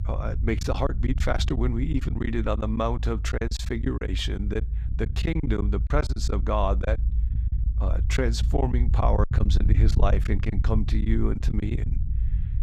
uh, it makes the heart beat faster when we even read it on the Mount of Transfiguration. That the kingdom, the presence of God, that uh, transforming power comes into His life and can come to you and to me and.